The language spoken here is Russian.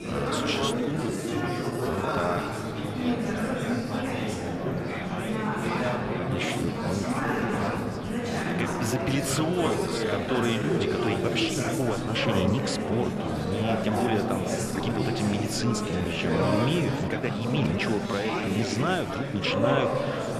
существуют, это так, ну такая безапелляционность, которой люди, которые вообще никакого отношения ни к спорту, ни тем более там каким-то вот этим медицинским вещам не имеют, и никогда не имели, ничего про это не знают, вдруг начинают